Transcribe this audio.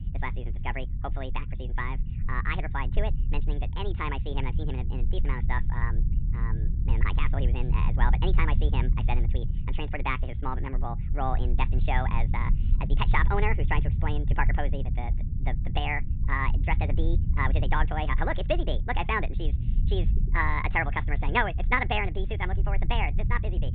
this last season of Discovery, hopefully back for season five. Uh, I had replied to it mentioning that anytime I see him and I've seen him in a, in a decent amount of stuff um, um, man in the high castle he was in uh, as well but anytime I see him I said in the tweet I'm transported back to his small but memorable role in best in show as uh as the pet shop owner who's trying to explain to Parker Posey that the the the, the bear uh dressed as a bee uh, which is a dog toy I, I look it's busy bee look I found it and she's She's uh, a terrible customer, saying, "No, it's not a bear in a bee suit that I'm looking for. It's a bear. It's not Busy Bee."